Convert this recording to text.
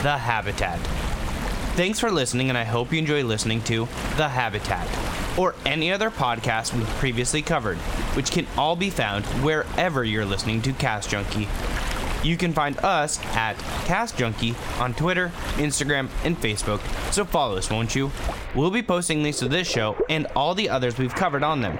The Habitat. Thanks for listening, and I hope you enjoy listening to The Habitat or any other podcast we've previously covered, which can all be found wherever you're listening to Cast Junkie. You can find us at Cast Junkie on Twitter, Instagram, and Facebook. So follow us, won't you? We'll be posting links to this show and all the others we've covered on them.